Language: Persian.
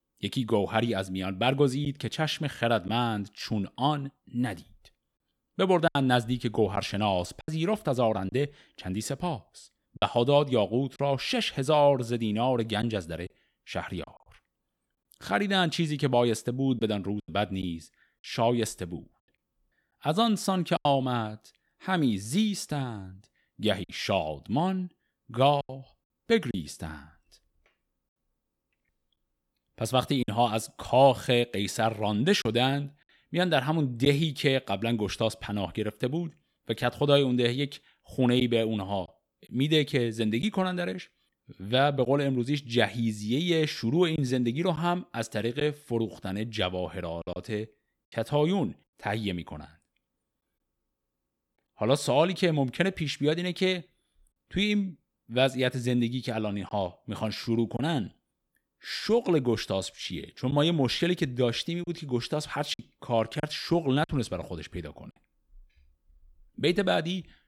یکی گوهری از میان برگزید که چشم خردمند چون آن ندید ببردن نزدیک گوهرشناس پذیرفت از آرنده چندی سپاس به حداد یاقوت را شش هزار زدینار گنج از دره شهریار خریدن چیزی که بایسته بود بدن روز بد نیز شایسته بود از آن سان که آمد همی زیستند گهی شادمان گاه بگریستند پس وقتی اینها از کاخ قیصر رانده شدند میان در همون دهی که قبلا گشتاس پناه گرفته بود و کت خدای اون ده یک خونه به اونها میده که زندگی کنند درش و به قول امروزیش جهیزیه شروع این زندگی رو هم از طریق فروختن جواهرالات کتایون تهیه میکنند حالا سوالی که ممکنه پیش بیاد اینه که توی این وضعیت زندگی که الان اینها میخوان شروع کنن شغل گشتاسب چیه چون ما یه مشکلی که داشتیم ای بود که گشتاسب هر چی کار کرد شغل نتونست برای خودش پیدا کنه بیت بعدی